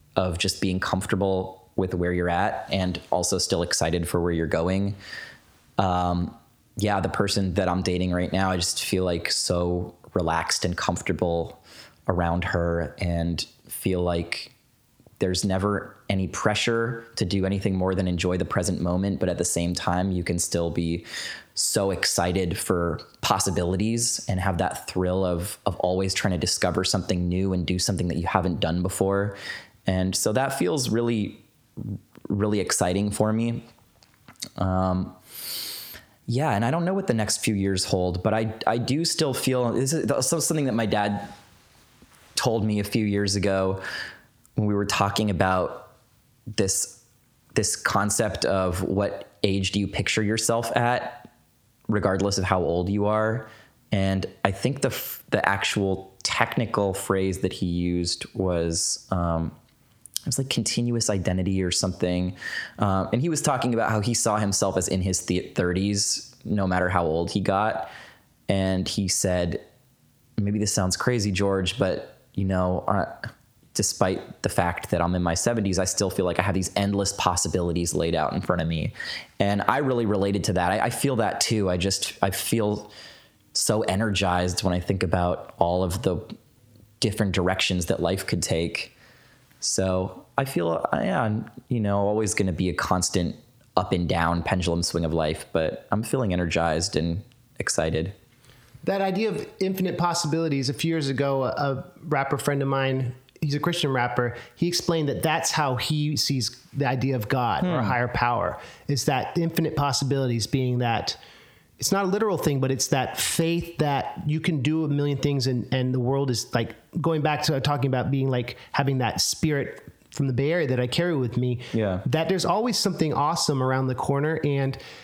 of just being comfortable with where you're at and also still excited for where you're going um yeah, the person that I'm dating right now, I just feel like so relaxed and comfortable around her and feel like there's never any pressure to do anything more than enjoy the present moment, but at the same time you can still be so excited for possibilities and have that thrill of of always trying to discover something new and do something that you haven't done before. And so that feels really really exciting for me. Um yeah, and I don't know what the next few years hold, but I I do still feel this is also something that my dad told me a few years ago when we were talking about this this concept of what age do you picture yourself at, regardless of how old you are, and I think the the actual technical phrase that he used was. Um, it was like continuous identity or something. Um, and he was talking about how he saw himself as in his th- 30s, no matter how old he got. And he said, maybe this sounds crazy, George, but, you know, uh, despite the fact that I'm in my 70s, I still feel like I have these endless possibilities laid out in front of me. And I really related to that. I, I feel that too. I just, I feel so energized when I think about all of the different directions that life could take. So... I feel yeah, I'm, you know, always going to be a constant up and down pendulum swing of life, but I'm feeling energized and excited. That idea of infinite possibilities, a few years ago a, a rapper friend of mine, he's a Christian rapper, he explained that that's how he sees the idea of God hmm. or a higher power is that infinite possibilities being that it's not a literal thing but it's that faith that you can do a million things and and the world is like going back to talking about being like having that spirit from the Bay Area that I carry with me. Yeah. That there's always something awesome around the corner. And